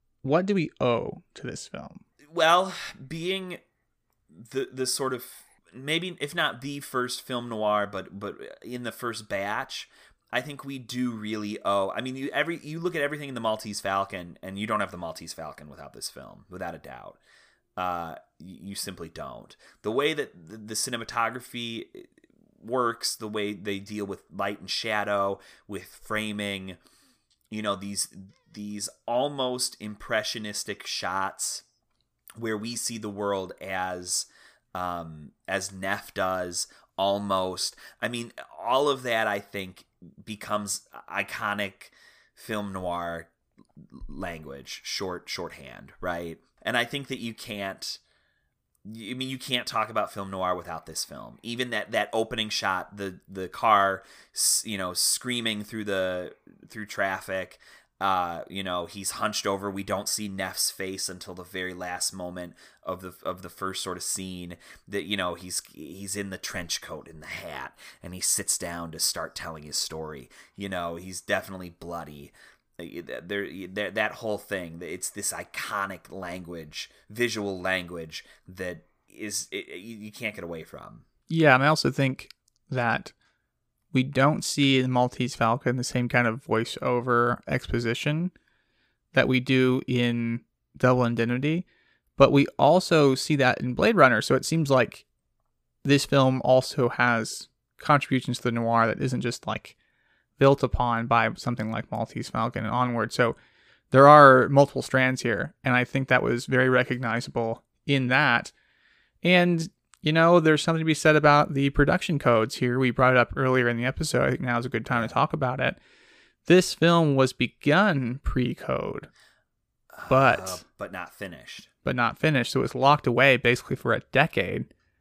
what do we owe to this film? Well, being the the sort of maybe if not the first film noir, but but in the first batch. I think we do really owe. I mean, you every you look at everything in the Maltese Falcon, and you don't have the Maltese Falcon without this film, without a doubt. Uh, you simply don't. The way that the cinematography works, the way they deal with light and shadow, with framing, you know these these almost impressionistic shots where we see the world as um, as Neff does. Almost, I mean, all of that. I think becomes iconic film noir language short shorthand right and i think that you can't i mean you can't talk about film noir without this film even that that opening shot the the car you know screaming through the through traffic uh, you know he's hunched over we don't see Neff's face until the very last moment of the of the first sort of scene that you know he's he's in the trench coat in the hat and he sits down to start telling his story you know he's definitely bloody there, there, that whole thing it's this iconic language visual language that is it, you can't get away from yeah and I also think that we don't see in Maltese Falcon the same kind of voiceover exposition that we do in Double Indemnity, but we also see that in Blade Runner. So it seems like this film also has contributions to the noir that isn't just like built upon by something like Maltese Falcon and onward. So there are multiple strands here. And I think that was very recognizable in that. And you know, there's something to be said about the production codes here. We brought it up earlier in the episode. I think now is a good time to talk about it. This film was begun pre-code, but... Uh, but not finished. But not finished. So it was locked away basically for a decade.